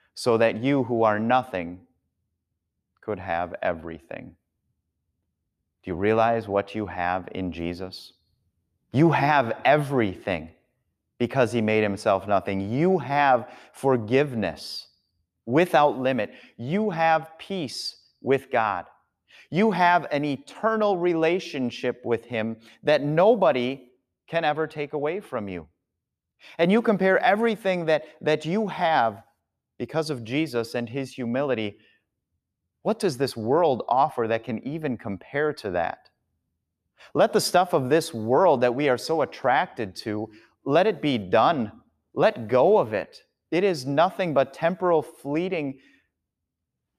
so that you who are nothing could have everything. Do you realize what you have in Jesus? You have everything because he made himself nothing. You have forgiveness without limit. You have peace with God. You have an eternal relationship with him that nobody can ever take away from you. And you compare everything that, that you have because of Jesus and his humility. What does this world offer that can even compare to that? Let the stuff of this world that we are so attracted to, let it be done, let go of it. It is nothing but temporal, fleeting